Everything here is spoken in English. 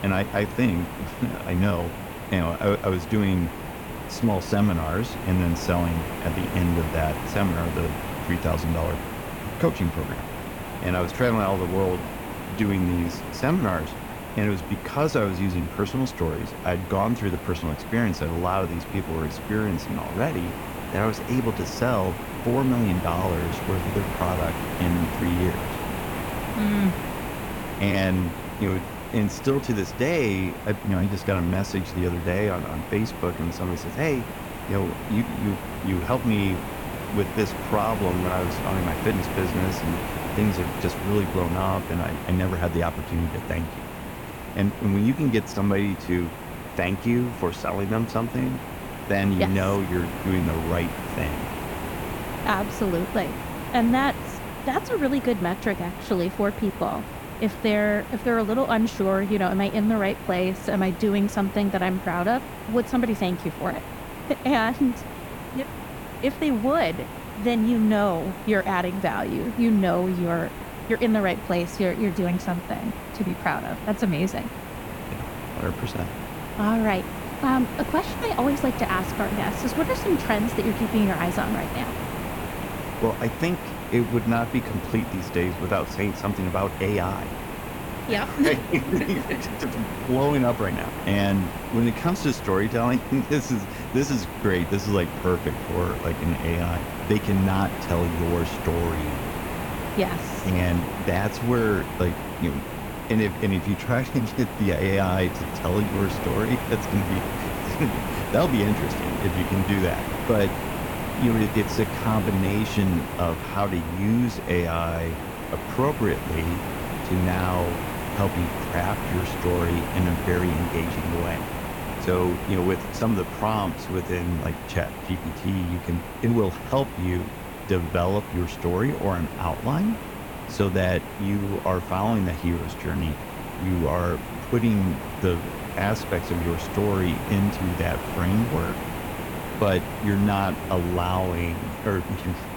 and I, I think, I know, you know I, I was doing small seminars and then selling at the end of that seminar, the $3,000 coaching program. And I was traveling all the world doing these seminars. And it was because I was using personal stories. I'd gone through the personal experience that a lot of these people were experiencing already. That I was able to sell four million dollars worth of their product in three years. Mm. And you know, and still to this day, I you know, I just got a message the other day on, on Facebook and somebody says, Hey, you know, you you you helped me with this problem when I was owning my fitness business and things have just really blown up and I I never had the opportunity to thank you. and, and when you can get somebody to thank you for selling them something then you yes. know you're doing the right thing. Absolutely. And that's that's a really good metric actually for people. If they're if they're a little unsure, you know, am I in the right place? Am I doing something that I'm proud of? Would somebody thank you for it? and if if they would, then you know you're adding value. You know you're you're in the right place. You're you're doing something to be proud of. That's amazing. Yeah. 100% all right um a question i always like to ask our guests is what are some trends that you're keeping your eyes on right now well i think it would not be complete these days without saying something about ai yeah it's <Right? laughs> blowing up right now and when it comes to storytelling this is this is great this is like perfect for like an ai they cannot tell your story yes and that's where like you know and if, and if you try to get the AI to tell your story, that's going to be, that'll be interesting if you can do that. But, you know, it, it's a combination of how to use AI appropriately to now help you craft your story in a very engaging way. So, you know, with some of the prompts within like chat GPT, you can, it will help you develop your story or an outline. So, that you are following the hero's journey, you are putting the aspects of your story into that framework, but you're not allowing, or